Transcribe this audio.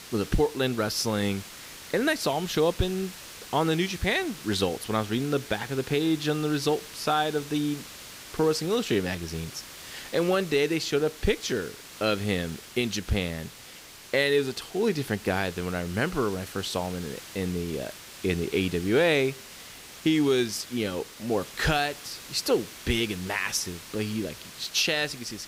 with a Portland Wrestling? And then I saw him show up in on the New Japan results when I was reading the back of the page on the result side of the Pro Wrestling Illustrated magazines. And one day they showed a picture of him in Japan, and it was a totally different guy than what I remember when I first saw him in in the uh, in the AWA he was you know more cut he's still big and massive but he like his chest you can see his,